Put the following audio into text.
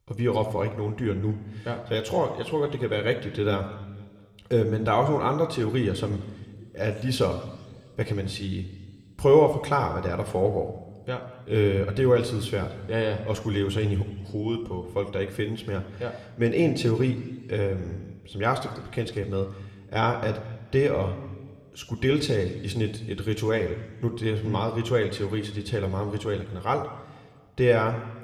og vi er ikke nogen dyr nu. Ja. Så jeg tror godt, jeg tror, det kan være rigtigt, det der. Øh, men der er også nogle andre teorier, som er lige så, hvad kan man sige, prøver at forklare, hvad det er, der foregår. Ja. Øh, og det er jo altid svært, ja, ja. at skulle leve sig ind i hovedet på folk, der ikke findes mere. Ja. Men en teori, øh, som jeg har stiftet bekendtskab med, er, at det at skulle deltage i sådan et, et ritual, nu det er det en mm. meget ritual teori, så de taler meget om ritualer generelt, det er,